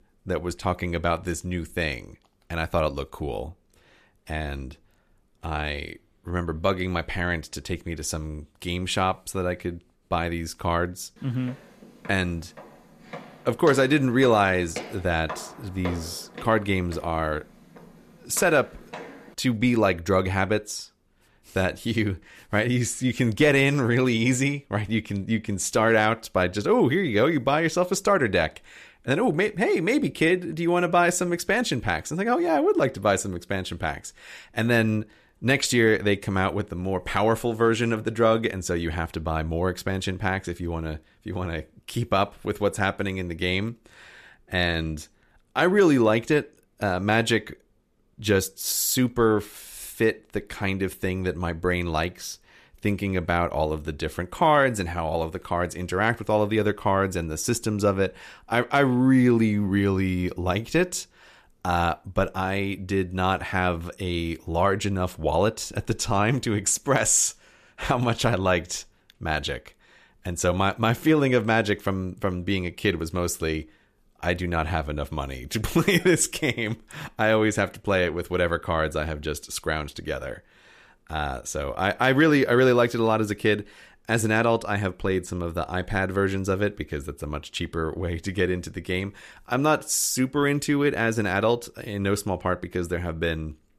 that was talking about this new thing, and I thought it looked cool, and I. Remember bugging my parents to take me to some game shop so that I could buy these cards, mm-hmm. and of course I didn't realize that these card games are set up to be like drug habits. That you right, you you can get in really easy. Right, you can you can start out by just oh here you go, you buy yourself a starter deck, and then oh may- hey maybe kid, do you want to buy some expansion packs? And it's like oh yeah, I would like to buy some expansion packs, and then. Next year, they come out with the more powerful version of the drug, and so you have to buy more expansion packs if you want to keep up with what's happening in the game. And I really liked it. Uh, Magic just super fit the kind of thing that my brain likes, thinking about all of the different cards and how all of the cards interact with all of the other cards and the systems of it. I, I really, really liked it. Uh, but I did not have a large enough wallet at the time to express how much I liked magic, and so my, my feeling of magic from from being a kid was mostly I do not have enough money to play this game. I always have to play it with whatever cards I have just scrounged together. Uh, so I, I really I really liked it a lot as a kid. As an adult, I have played some of the iPad versions of it because that's a much cheaper way to get into the game. I'm not super into it as an adult, in no small part because there have been